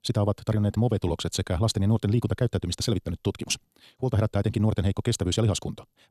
Sitä ovat tarjonneet MOVE-tulokset sekä lasten ja nuorten liikunta käyttäytymistä selvittänyt tutkimus. Huolta herättää etenkin nuorten heikko kestävyys ja lihaskunto.